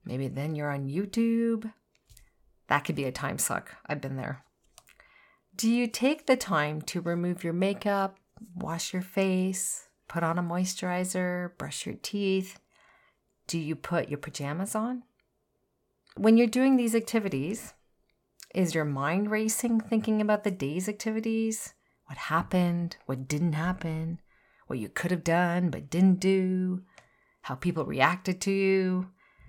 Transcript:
Maybe then you're on YouTube. That could be a time suck. I've been there. Do you take the time to remove your makeup, wash your face, put on a moisturizer, brush your teeth? Do you put your pajamas on? When you're doing these activities, is your mind racing thinking about the day's activities? What happened? What didn't happen? What you could have done but didn't do? How people reacted to you?